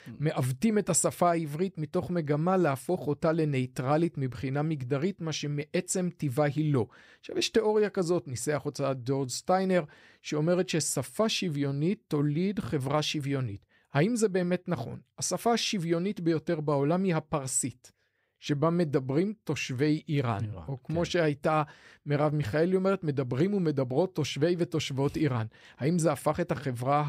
מעוותים את השפה העברית מתוך מגמה להפוך אותה לנייטרלית מבחינה מגדרית, מה שמעצם טיבה היא לא. עכשיו יש תיאוריה כזאת, ניסח הוצאת דורג' סטיינר, שאומרת ששפה שוויונית תוליד חברה שוויונית. האם זה באמת נכון? השפה השוויונית ביותר בעולם היא הפרסית, שבה מדברים תושבי איראן, או כן. כמו שהייתה מרב מיכאלי אומרת, מדברים ומדברות תושבי ותושבות איראן. האם זה הפך את החברה